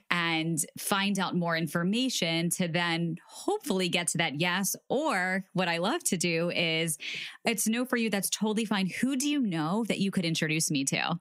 And find out more information to then hopefully get to that yes or what i love to do is it's no for you that's totally fine who do you know that you could introduce me to